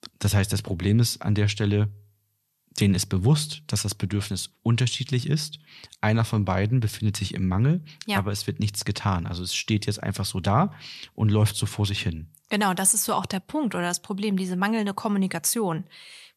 Das heißt, das Problem ist an der Stelle, denen ist bewusst, dass das Bedürfnis unterschiedlich ist. Einer von beiden befindet sich im Mangel, ja. aber es wird nichts getan. Also es steht jetzt einfach so da und läuft so vor sich hin. Genau, das ist so auch der Punkt oder das Problem, diese mangelnde Kommunikation.